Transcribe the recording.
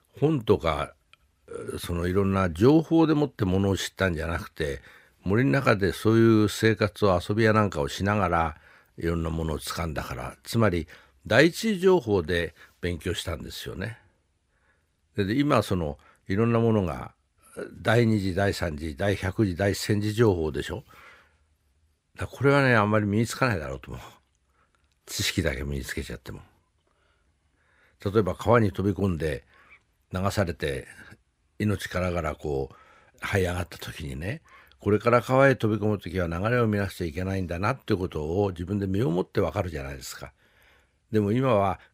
本とかそのいろんな情報でもって物を知ったんじゃなくて、森の中でそういう生活を遊びやなんかをしながらいろんな物をつかんだから、つまり第一情報で勉強したんですよね。で,で今そのいろんなものが第二次、第三次、第百次、第千次情報でしょ。これはね、あんまり身につかないだろうと思う知識だけけ身につけちゃっても例えば川に飛び込んで流されて命からがらこう這い上がった時にねこれから川へ飛び込む時は流れを見なくちゃいけないんだなっていうことを自分で身をもって分かるじゃないですかでも今は